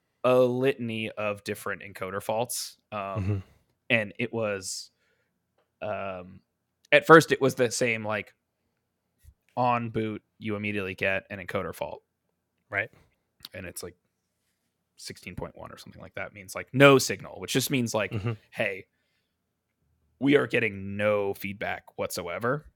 a litany of different encoder faults. Um, mm-hmm. and it was um, at first it was the same like on boot, you immediately get an encoder fault, right? And it's like 16.1 or something like that it means like no signal, which just means like, mm-hmm. hey, we are getting no feedback whatsoever.